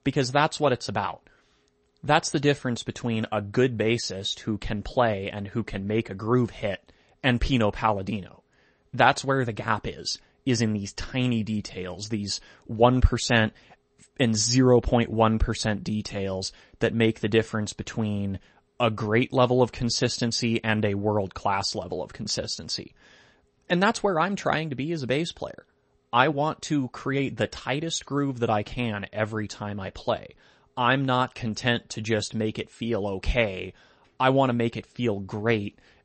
because that's what it's about that's the difference between a good bassist who can play and who can make a groove hit and Pino Palladino that's where the gap is is in these tiny details these 1% and 0.1% details that make the difference between a great level of consistency and a world-class level of consistency, and that's where I'm trying to be as a bass player. I want to create the tightest groove that I can every time I play. I'm not content to just make it feel okay. I want to make it feel great,